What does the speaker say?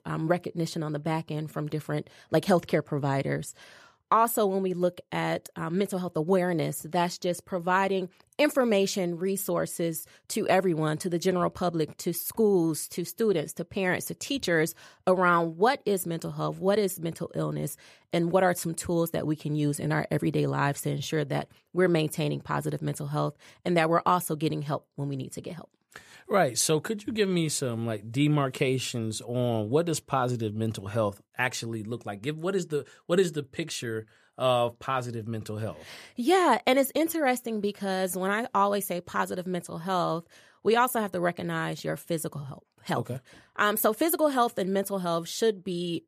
um, recognition on the back end from different like healthcare providers also, when we look at um, mental health awareness, that's just providing information resources to everyone, to the general public, to schools, to students, to parents, to teachers around what is mental health, what is mental illness, and what are some tools that we can use in our everyday lives to ensure that we're maintaining positive mental health and that we're also getting help when we need to get help. Right so could you give me some like demarcations on what does positive mental health actually look like? Give, what is the what is the picture of positive mental health? Yeah and it's interesting because when i always say positive mental health we also have to recognize your physical health health okay. um so physical health and mental health should be